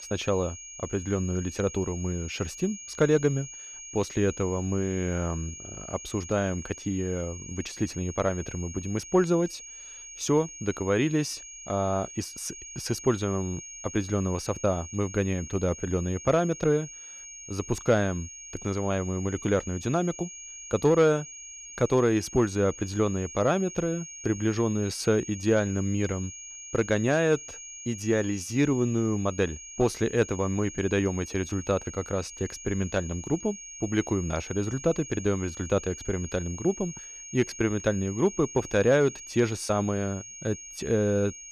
Сначала определенную литературу мы шерстим с коллегами. После этого мы обсуждаем, какие вычислительные параметры мы будем использовать. Все, договорились, а, и с, с использованием определенного софта мы вгоняем туда определенные параметры, запускаем так называемую молекулярную динамику, которая, которая используя определенные параметры, приближенные с идеальным миром, прогоняет идеализированную модель. После этого мы передаем эти результаты как раз экспериментальным группам, публикуем наши результаты, передаем результаты экспериментальным группам, и экспериментальные группы повторяют те же самые, э, т, э,